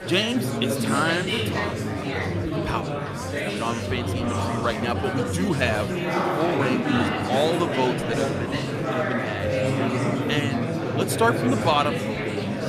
james it's time to talk about the power rankings now we don't have a fancy imagery right now but we do have the full rankings of all the votes that have been that have been had here and let's start from the bottom